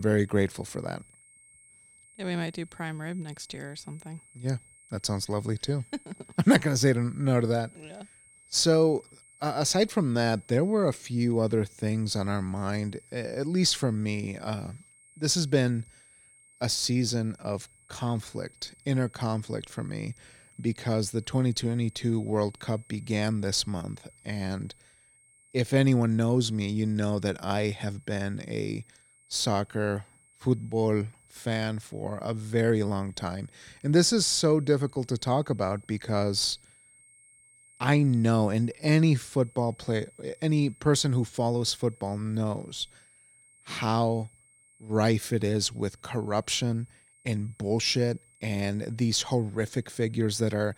very grateful for that. Yeah, we might do prime rib next year or something. Yeah, that sounds lovely too. I'm not gonna say no to that. Yeah. So. Aside from that, there were a few other things on our mind, at least for me. Uh, this has been a season of conflict, inner conflict for me, because the 2022 World Cup began this month. And if anyone knows me, you know that I have been a soccer football fan for a very long time. And this is so difficult to talk about because i know and any football player any person who follows football knows how rife it is with corruption and bullshit and these horrific figures that are